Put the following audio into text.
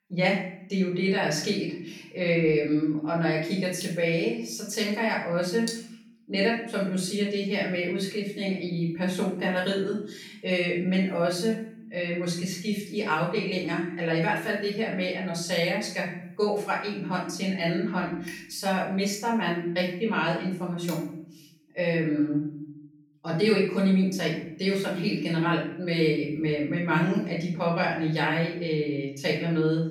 Ja, det er jo det der er sket øh, Og når jeg kigger tilbage Så tænker jeg også Netop som du siger det her med udskiftning i persongalleriet, øh, men også øh, måske skift i afdelinger eller i hvert fald det her med at når sager skal gå fra en hånd til en anden hånd, så mister man rigtig meget information. Øhm, og det er jo ikke kun i min sag. Det er jo sådan helt generelt med, med, med mange af de pårørende jeg øh, taler med